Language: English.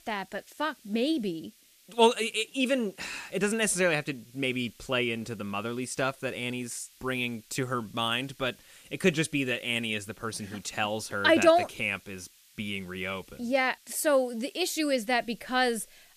that but fuck maybe. Well it, even it doesn't necessarily have to maybe play into the motherly stuff that Annie's bringing to her mind but it could just be that Annie is the person who tells her I that don't... the camp is being reopened. Yeah, so the issue is that because